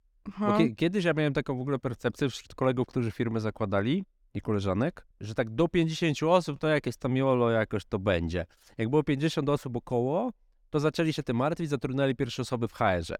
Mhm. K- kiedyś ja miałem taką w ogóle percepcję wśród kolegów, którzy firmy zakładali i koleżanek, że tak do 50 osób, to jakieś tam miolo jakoś to będzie. Jak było 50 osób około, to zaczęli się tym martwić, zatrudniali pierwsze osoby w HR-ze.